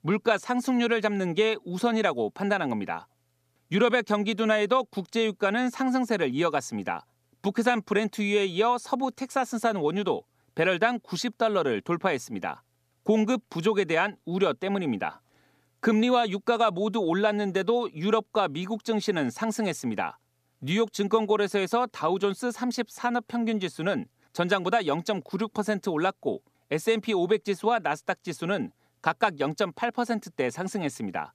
물가 상승률을 잡는 게 우선이라고 판단한 겁니다. 유럽의 경기 둔화에도 국제 유가는 상승세를 이어갔습니다. 북해산 브렌트유에 이어 서부 텍사스산 원유도 배럴당 90달러를 돌파했습니다. 공급 부족에 대한 우려 때문입니다. 금리와 유가가 모두 올랐는데도 유럽과 미국 증시는 상승했습니다. 뉴욕 증권거래소에서 다우존스 30 산업평균지수는 전장보다 0.96% 올랐고 S&P500 지수와 나스닥 지수는 각각 0.8%대 상승했습니다.